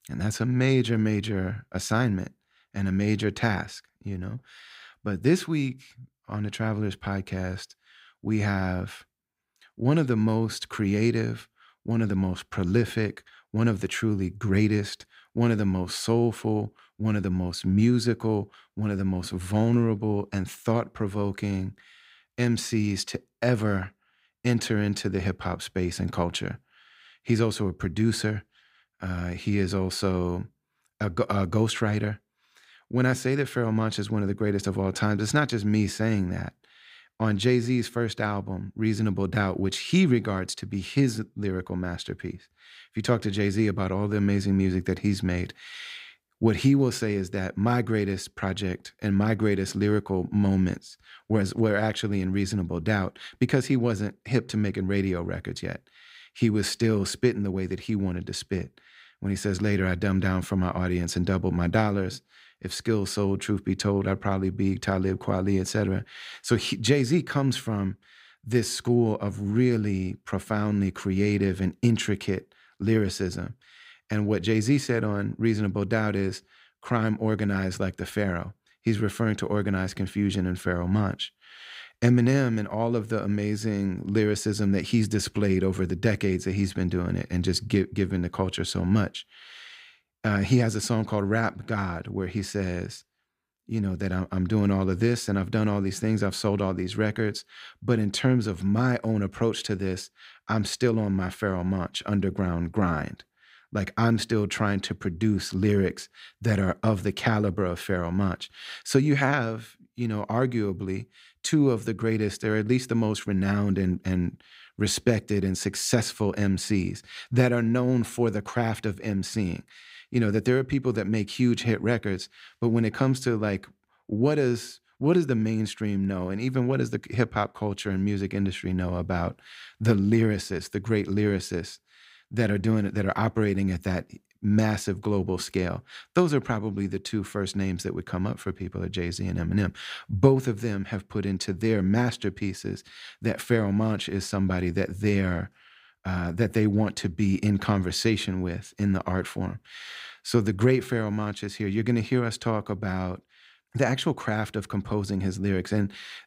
And that's a major, major assignment and a major task, you know? But this week on the Travelers Podcast, we have one of the most creative, one of the most prolific, one of the truly greatest one of the most soulful one of the most musical one of the most vulnerable and thought-provoking mcs to ever enter into the hip-hop space and culture he's also a producer uh, he is also a, a ghostwriter when i say that pharrell Manch is one of the greatest of all times it's not just me saying that on Jay-Z's first album, Reasonable Doubt, which he regards to be his lyrical masterpiece. If you talk to Jay-Z about all the amazing music that he's made, what he will say is that my greatest project and my greatest lyrical moments was, were actually in Reasonable Doubt because he wasn't hip to making radio records yet. He was still spitting the way that he wanted to spit. When he says, later, I dumbed down for my audience and doubled my dollars. If skills sold, truth be told, I'd probably be Talib Kweli, et cetera. So he, Jay-Z comes from this school of really profoundly creative and intricate lyricism. And what Jay-Z said on Reasonable Doubt is crime organized like the pharaoh. He's referring to organized confusion and pharaoh munch. Eminem and all of the amazing lyricism that he's displayed over the decades that he's been doing it and just given the culture so much. Uh, he has a song called Rap God, where he says, you know, that I'm, I'm doing all of this and I've done all these things. I've sold all these records. But in terms of my own approach to this, I'm still on my pharaoh Munch underground grind. Like I'm still trying to produce lyrics that are of the caliber of pharaoh Munch. So you have, you know, arguably two of the greatest or at least the most renowned and, and respected and successful MCs that are known for the craft of MCing. You know, that there are people that make huge hit records, but when it comes to like, what does is, what is the mainstream know, and even what does the hip hop culture and music industry know about the lyricists, the great lyricists that are doing it, that are operating at that massive global scale, those are probably the two first names that would come up for people Jay Z and Eminem. Both of them have put into their masterpieces that Pharaoh Monch is somebody that they're. Uh, that they want to be in conversation with in the art form. So, the great Pharaoh Mancha is here. You're gonna hear us talk about the actual craft of composing his lyrics. And